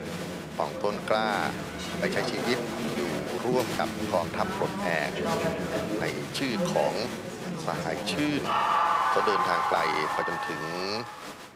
ป่องต้นกล้าไปใช้ชีวิตอยู่ร่วมกับกองทัพปลดแอกในชื่อของสหายชื่นเขาเดินทางไกลไปจนถึง